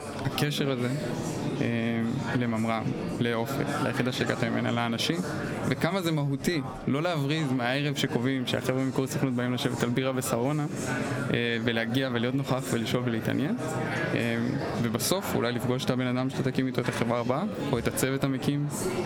הקשר הזה לממרם, לאופק, ליחידה שהגעת ממנה, לאנשים, וכמה זה מהותי לא להבריז מהערב שקובעים שהחבר'ה במקורי סכנות באים לשבת על בירה בשרונה, ולהגיע ולהיות נוכח ולשאול ולהתעניין, ובסוף אולי לפגוש את הבן אדם שאתה תקים איתו את החברה הבאה, או את הצוות המקים,